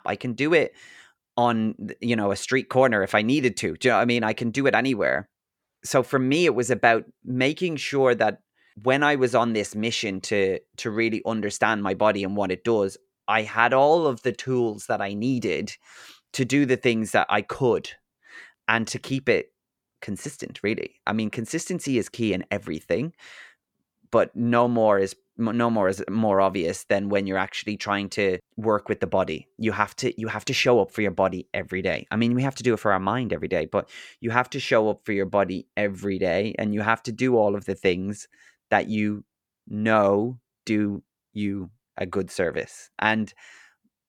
i can do it on you know a street corner if i needed to do you know what i mean i can do it anywhere so for me it was about making sure that when i was on this mission to to really understand my body and what it does i had all of the tools that i needed to do the things that i could and to keep it consistent really i mean consistency is key in everything but no more is no more is more obvious than when you're actually trying to work with the body you have to you have to show up for your body every day i mean we have to do it for our mind every day but you have to show up for your body every day and you have to do all of the things that you know do you a good service and